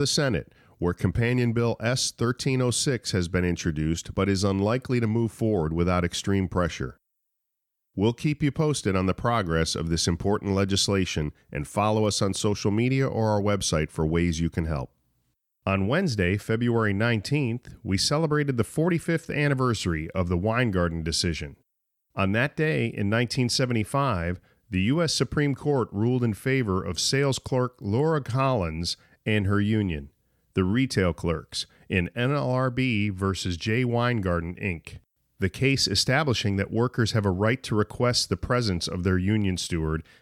Senate where companion bill s-1306 has been introduced but is unlikely to move forward without extreme pressure we'll keep you posted on the progress of this important legislation and follow us on social media or our website for ways you can help. on wednesday february nineteenth we celebrated the forty-fifth anniversary of the wine Garden decision on that day in nineteen seventy five the u s supreme court ruled in favor of sales clerk laura collins and her union. The Retail Clerks in NLRB versus J Winegarden Inc. The case establishing that workers have a right to request the presence of their union steward